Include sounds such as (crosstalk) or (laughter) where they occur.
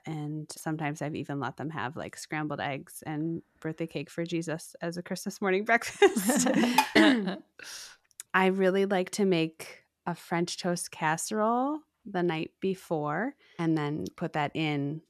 And sometimes I've even let them have like scrambled eggs and birthday cake for Jesus as a Christmas morning breakfast. (laughs) (clears throat) I really like to make a French toast casserole. The night before, and then put that in